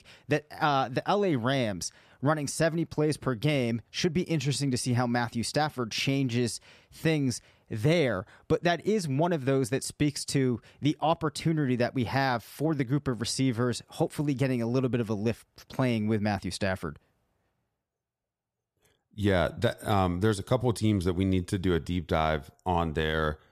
that uh, the LA Rams running seventy plays per game should be interesting to see how Matthew Stafford changes things there but that is one of those that speaks to the opportunity that we have for the group of receivers hopefully getting a little bit of a lift playing with Matthew Stafford. Yeah, that um there's a couple of teams that we need to do a deep dive on there.